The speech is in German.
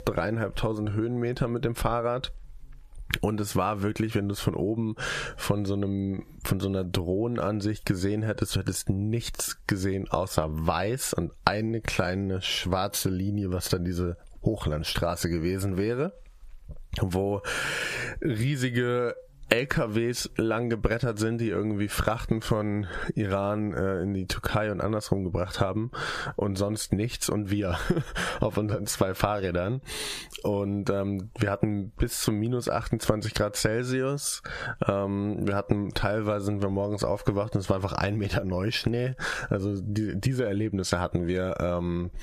dreieinhalbtausend Höhenmeter mit dem Fahrrad. Und es war wirklich, wenn du es von oben von so einem, von so einer Drohnenansicht gesehen hättest, du hättest nichts gesehen außer weiß und eine kleine schwarze Linie, was dann diese Hochlandstraße gewesen wäre, wo riesige LKWs lang gebrettert sind, die irgendwie Frachten von Iran äh, in die Türkei und andersrum gebracht haben und sonst nichts und wir auf unseren zwei Fahrrädern und ähm, wir hatten bis zu minus 28 Grad Celsius, ähm, wir hatten teilweise, sind wir morgens aufgewacht, und es war einfach ein Meter Neuschnee, also die, diese Erlebnisse hatten wir ähm,